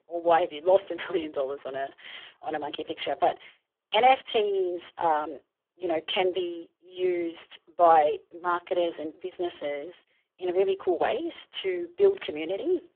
why have you lost a million dollars on a on a monkey picture but nfts um, you know can be used by marketers and businesses in really cool ways to build community